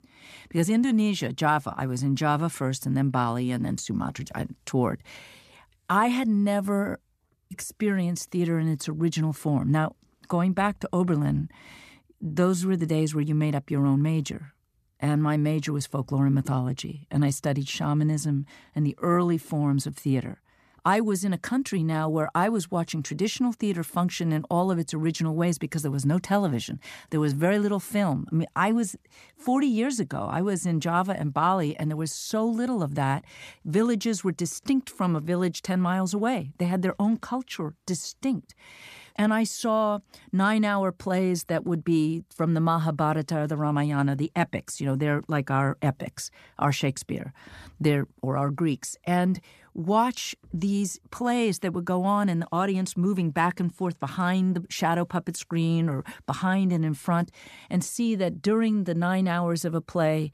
because indonesia java i was in java first and then bali and then sumatra i toured i had never experienced theater in its original form now going back to oberlin those were the days where you made up your own major and my major was folklore and mythology, and I studied shamanism and the early forms of theater. I was in a country now where I was watching traditional theater function in all of its original ways because there was no television, there was very little film. I mean, I was 40 years ago, I was in Java and Bali, and there was so little of that. Villages were distinct from a village 10 miles away, they had their own culture distinct. And I saw nine-hour plays that would be from the Mahabharata or the Ramayana, the epics. You know, they're like our epics, our Shakespeare they're, or our Greeks. And watch these plays that would go on and the audience moving back and forth behind the shadow puppet screen or behind and in front and see that during the nine hours of a play,